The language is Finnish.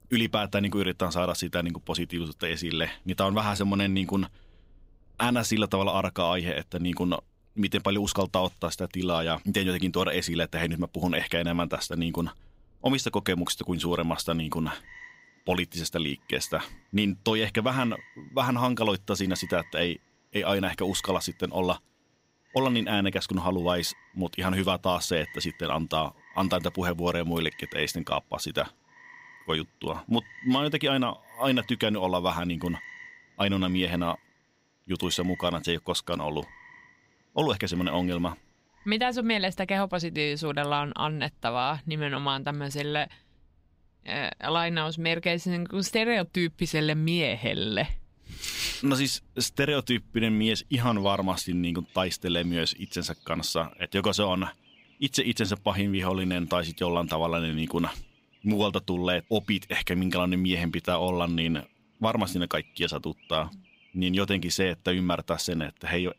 ylipäätään niin kuin yritetään saada sitä niin kuin positiivisuutta esille. Niin tämä on vähän niin kuin äänä sillä tavalla arka-aihe, että... Niin kuin Miten paljon uskaltaa ottaa sitä tilaa ja miten jotenkin tuoda esille, että hei nyt mä puhun ehkä enemmän tästä niin kuin omista kokemuksista kuin suuremmasta niin kuin poliittisesta liikkeestä. Niin toi ehkä vähän, vähän hankaloittaa siinä sitä, että ei, ei aina ehkä uskalla sitten olla, olla niin äänekäs kuin haluaisi, mutta ihan hyvä taas se, että sitten antaa, antaa puheenvuoroja muillekin, että ei sitten kaappa sitä koko juttua. Mutta mä oon jotenkin aina, aina tykännyt olla vähän niin kuin ainoana miehenä jutuissa mukana, että se ei ole koskaan ollut... Ollut ehkä semmoinen ongelma. Mitä sun mielestä kehopositiivisuudella on annettavaa nimenomaan tämmöiselle ä, lainausmerkeiselle stereotyyppiselle miehelle? No siis stereotyyppinen mies ihan varmasti niin kuin, taistelee myös itsensä kanssa. Et joko se on itse itsensä pahin vihollinen tai sitten jollain tavalla ne niin kuin, muualta tulleet opit ehkä minkälainen miehen pitää olla, niin varmasti ne kaikkia satuttaa. Mm. Niin jotenkin se, että ymmärtää sen, että hei,